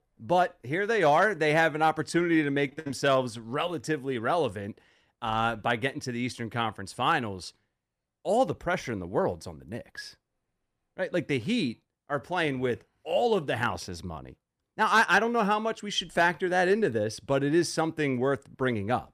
But here they are they have an opportunity to make themselves relatively relevant uh, by getting to the Eastern Conference Finals. all the pressure in the world's on the Knicks right like the heat are playing with all of the houses money. Now, I, I don't know how much we should factor that into this, but it is something worth bringing up.